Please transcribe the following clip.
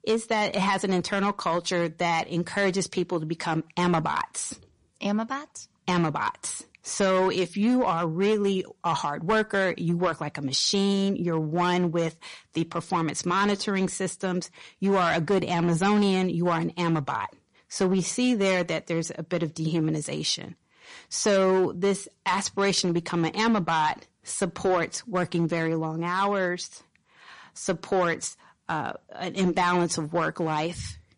is that it has an internal culture that encourages people to become Amabots. Amabots? Amabots. So, if you are really a hard worker, you work like a machine, you're one with the performance monitoring systems, you are a good Amazonian, you are an Amabot. So, we see there that there's a bit of dehumanization. So, this aspiration to become an Amabot supports working very long hours, supports uh, an imbalance of work life